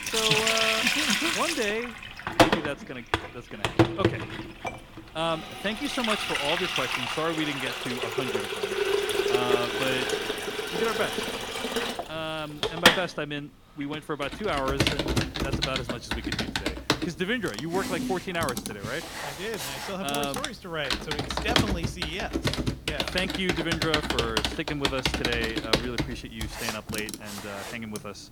So uh, one day, maybe that's gonna that's gonna happen. Okay. Um, thank you so much for all of your questions. Sorry we didn't get to a hundred of them, uh, but we did our best. Um, and by best, I mean. We went for about two hours, and that's about as much as we could do today. Because, Devendra, you worked like 14 hours today, right? I did, and I still have um, more stories to write. So it's definitely CES. Yeah. Thank you, Devendra, for sticking with us today. I uh, really appreciate you staying up late and uh, hanging with us.